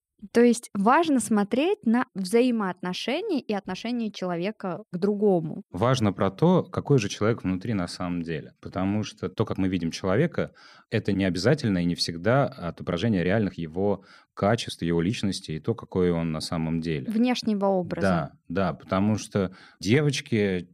То есть важно смотреть на взаимоотношения и отношения человека к другому. Важно про то, какой же человек внутри на самом деле. Потому что то, как мы видим человека, это не обязательно и не всегда отображение реальных его качество его личности и то, какой он на самом деле внешнего образа да да потому что девочки